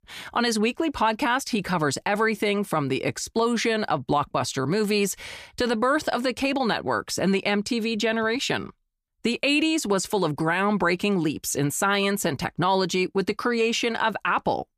On his weekly podcast, he covers everything from the explosion of blockbuster movies to the birth of the cable networks and the MTV generation. The 80s was full of groundbreaking leaps in science and technology with the creation of Apple,